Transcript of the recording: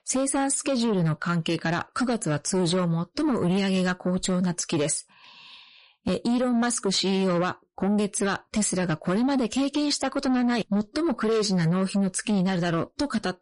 生産スケジュールの関係から9月は通常最も売り上げが好調な月です。イーロン・マスク CEO は今月はテスラがこれまで経験したことのない最もクレイジーな納品の月になるだろうと語っ